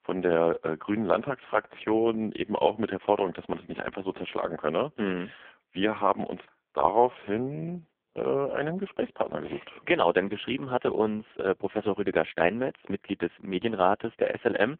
von der äh, grünen Landtagsfraktion, eben auch mit der Forderung, dass man das nicht einfach so zerschlagen könne. Mhm. Wir haben uns daraufhin äh, einen Gesprächspartner gesucht. Genau, denn geschrieben hatte uns äh, Professor Rüdiger Steinmetz, Mitglied des Medienrates der SLM,